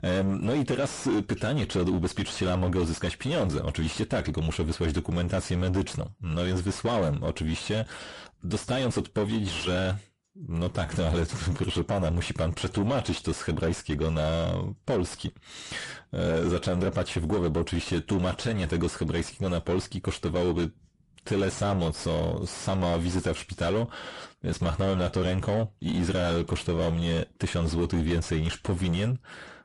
No i teraz pytanie: Czy od ubezpieczyciela mogę odzyskać pieniądze? Oczywiście tak, tylko muszę wysłać dokumentację medyczną. No więc wysłałem oczywiście, dostając odpowiedź, że no tak, no ale proszę pana, musi pan przetłumaczyć to z hebrajskiego na polski. Zacząłem drapać się w głowę, bo oczywiście tłumaczenie tego z hebrajskiego na polski kosztowałoby tyle samo, co sama wizyta w szpitalu. Więc machnąłem na to ręką i Izrael kosztował mnie tysiąc złotych więcej niż powinien,